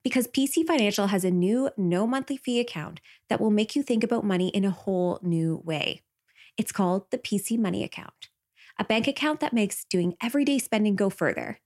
Because PC Financial has a new no monthly fee account that will make you think about money in a whole new way. It's called the PC Money Account, a bank account that makes doing everyday spending go further.